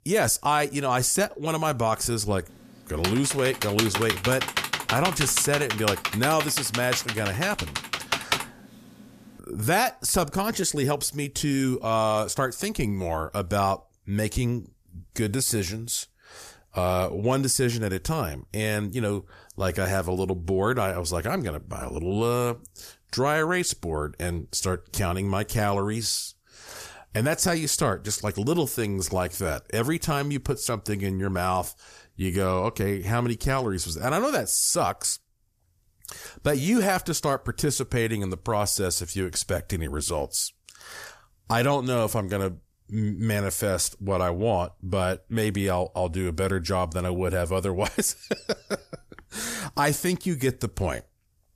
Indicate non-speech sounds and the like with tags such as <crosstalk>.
yes, I, you know, I set one of my boxes, like, gonna lose weight, gonna lose weight, but I don't just set it and be like, no, this is magically gonna happen. That subconsciously helps me to, uh, start thinking more about making good decisions. Uh, one decision at a time. And, you know, like I have a little board. I, I was like, I'm going to buy a little, uh, dry erase board and start counting my calories. And that's how you start just like little things like that. Every time you put something in your mouth, you go, okay, how many calories was that? And I know that sucks, but you have to start participating in the process. If you expect any results, I don't know if I'm going to. Manifest what I want, but maybe I'll, I'll do a better job than I would have otherwise. <laughs> I think you get the point.